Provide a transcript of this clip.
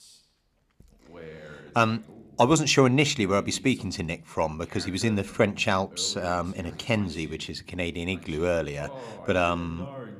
Um, I wasn't sure initially where I'd be speaking to Nick from because he was in the French Alps um, in a Kenzie, which is a Canadian igloo, earlier. But um,